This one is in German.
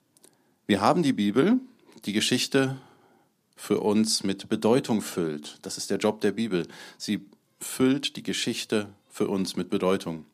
Wir haben die Bibel, die Geschichte für uns mit Bedeutung füllt. Das ist der Job der Bibel. Sie füllt die Geschichte für uns mit Bedeutung